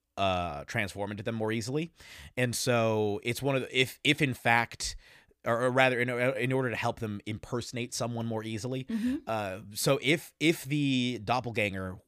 uh transform into them more easily. And so it's one of the, if if in fact or rather, in order to help them impersonate someone more easily, mm-hmm. uh, so if if the doppelganger